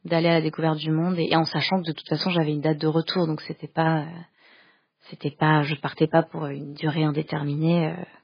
d'aller à la découverte du monde et, et en sachant que de toute façon j'avais une date de retour donc c'était pas euh, c'était pas je partais pas pour une durée indéterminée euh,